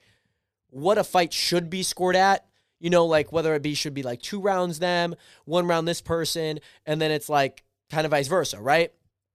what a fight should be scored at. You know, like whether it be should be like two rounds them, one round this person, and then it's like kind of vice versa, right?